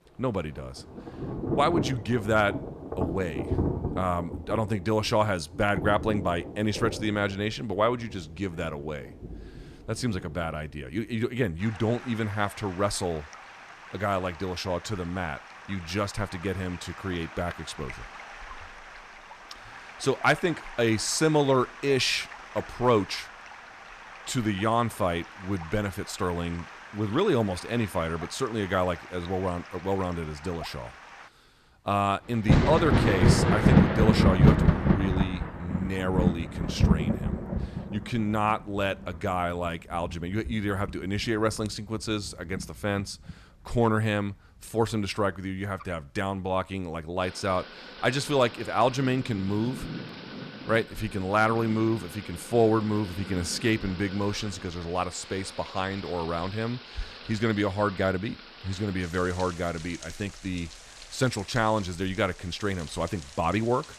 Nobody does. Why would you give that away? Um, I don't think Dillashaw has bad grappling by any stretch of the imagination, but why would you just give that away? That seems like a bad idea. You, you, again, you don't even have to wrestle a guy like Dillashaw to the mat. You just have to get him to create back exposure. So I think a similar ish approach to the Yon fight would benefit Sterling with really almost any fighter, but certainly a guy like as well rounded as Dillashaw. Uh, in the other case, I think with Dillashaw, you have to really narrowly constrain him. You cannot let a guy like Aljamain. You either have to initiate wrestling sequences against the fence, corner him, force him to strike with you. You have to have down blocking, like lights out. I just feel like if Aljamain can move, right? If he can laterally move, if he can forward move, if he can escape in big motions, because there's a lot of space behind or around him, he's going to be a hard guy to beat. He's going to be a very hard guy to beat. I think the Central challenge is there. You got to constrain him. So I think body work.